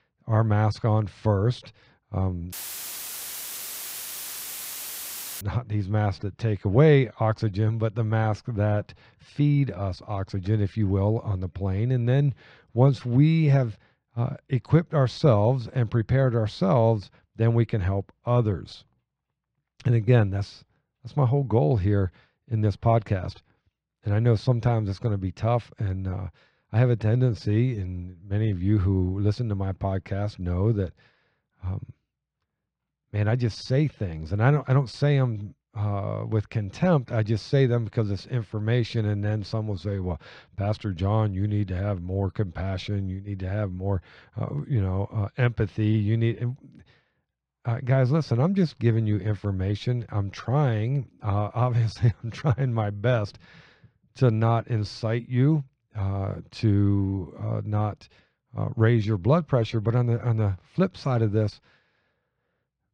our mask on first. Um, not these masks that take away oxygen, but the masks that feed us oxygen, if you will, on the plane. and then once we have uh, equipped ourselves and prepared ourselves, then we can help others, and again, that's that's my whole goal here in this podcast. And I know sometimes it's going to be tough, and uh, I have a tendency, and many of you who listen to my podcast know that, um, man, I just say things, and I don't I don't say them uh, with contempt. I just say them because it's information, and then some will say, "Well, Pastor John, you need to have more compassion. You need to have more, uh, you know, uh, empathy. You need." And, uh, guys, listen, I'm just giving you information. I'm trying, uh, obviously I'm trying my best to not incite you, uh, to, uh, not, uh, raise your blood pressure. But on the, on the flip side of this,